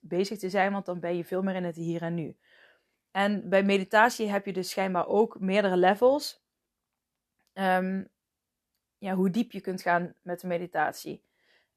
bezig te zijn. Want dan ben je veel meer in het hier en nu. En bij meditatie heb je dus schijnbaar ook meerdere levels. Um, ja, hoe diep je kunt gaan met de meditatie.